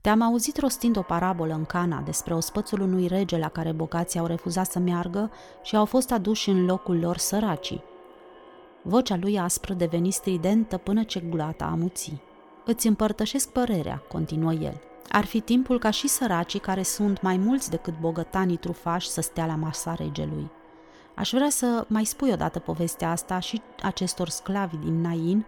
te-am auzit rostind o parabolă în cana despre o spățul unui rege la care bocații au refuzat să meargă și au fost aduși în locul lor săraci. Vocea lui aspră deveni stridentă până ce glata a muții. Îți împărtășesc părerea, continuă el, ar fi timpul ca și săracii care sunt mai mulți decât bogătanii trufași să stea la masa regelui. Aș vrea să mai spui odată povestea asta și acestor sclavi din Nain,